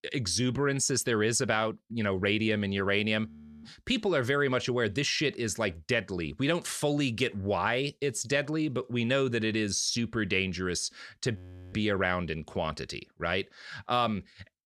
exuberance as there is about, you know, radium and uranium, people are very much aware this shit is like deadly. We don't fully get why it's deadly, but we know that it is super dangerous to be around in quantity, right? Um